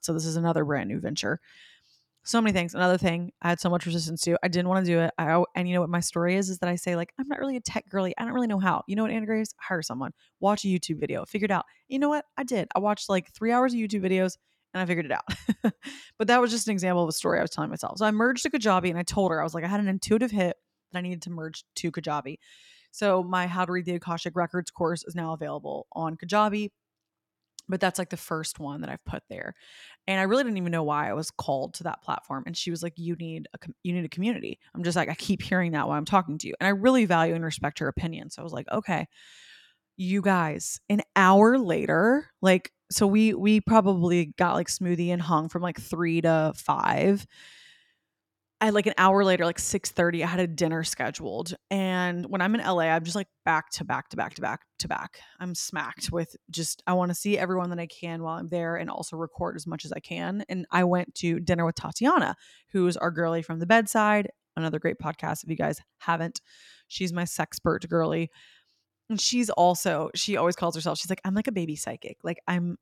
so this is another brand new venture. So many things. Another thing, I had so much resistance to. I didn't want to do it. I, and you know what my story is? Is that I say like I'm not really a tech girly. I don't really know how. You know what? Integrates hire someone. Watch a YouTube video. Figure it out. You know what? I did. I watched like three hours of YouTube videos and I figured it out. but that was just an example of a story I was telling myself. So I merged to Kajabi and I told her I was like I had an intuitive hit that I needed to merge to Kajabi. So my how to read the Akashic Records course is now available on Kajabi. But that's like the first one that I've put there. And I really didn't even know why I was called to that platform. And she was like, You need a you need a community. I'm just like, I keep hearing that while I'm talking to you. And I really value and respect her opinion. So I was like, okay, you guys, an hour later, like, so we we probably got like smoothie and hung from like three to five. I, like an hour later, like six thirty, I had a dinner scheduled. And when I'm in LA, I'm just like back to back to back to back to back. I'm smacked with just I want to see everyone that I can while I'm there, and also record as much as I can. And I went to dinner with Tatiana, who's our girly from the bedside. Another great podcast if you guys haven't. She's my expert girly, and she's also she always calls herself. She's like I'm like a baby psychic. Like I'm